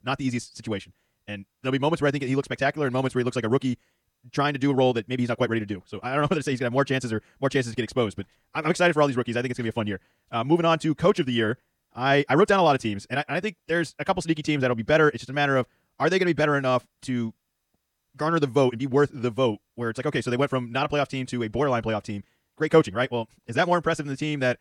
not the easiest situation, and there'll be moments where I think he looks spectacular, and moments where he looks like a rookie trying to do a role that maybe he's not quite ready to do. So I don't know whether to say he's going to have more chances or more chances to get exposed, but I'm, I'm excited for all these rookies. I think it's going to be a fun year. Uh, moving on to Coach of the Year. I, I wrote down a lot of teams and I I think there's a couple sneaky teams that'll be better. It's just a matter of are they going to be better enough to garner the vote and be worth the vote where it's like okay so they went from not a playoff team to a borderline playoff team. Great coaching, right? Well, is that more impressive than the team that